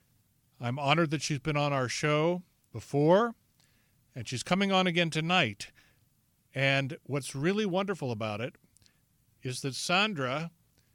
I'm honored that she's been on our show before, and she's coming on again tonight. And what's really wonderful about it is that Sandra,